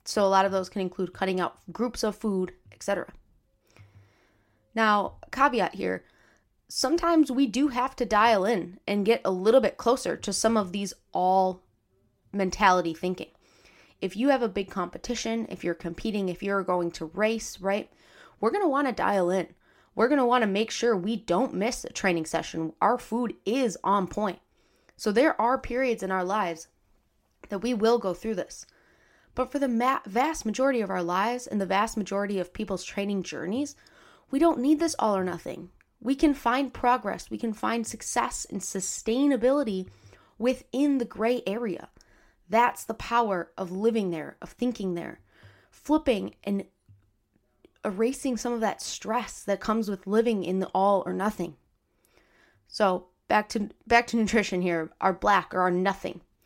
so a lot of those can include cutting out groups of food etc now caveat here sometimes we do have to dial in and get a little bit closer to some of these all mentality thinking if you have a big competition, if you're competing, if you're going to race, right, we're gonna wanna dial in. We're gonna wanna make sure we don't miss a training session. Our food is on point. So there are periods in our lives that we will go through this. But for the vast majority of our lives and the vast majority of people's training journeys, we don't need this all or nothing. We can find progress, we can find success and sustainability within the gray area that's the power of living there of thinking there flipping and erasing some of that stress that comes with living in the all or nothing so back to back to nutrition here our black or our nothing